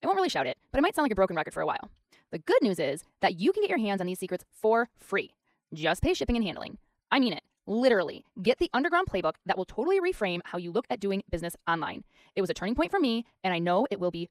I won't really shout it, but it might sound like a broken record for a while. The good news is, that you can get your hands on these secrets for free just pay shipping and handling i mean it literally get the underground playbook that will totally reframe how you look at doing business online it was a turning point for me and i know it will be